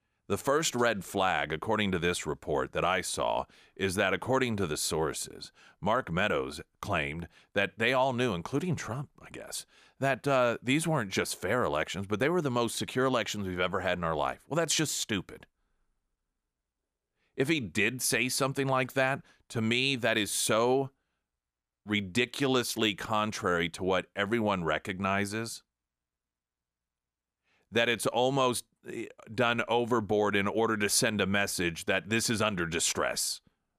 The first red flag, according to this report that I saw, is that according to the sources, Mark Meadows claimed that they all knew, including Trump, I guess, that uh, these weren't just fair elections, but they were the most secure elections we've ever had in our life. Well, that's just stupid. If he did say something like that, to me, that is so ridiculously contrary to what everyone recognizes that it's almost done overboard in order to send a message that this is under distress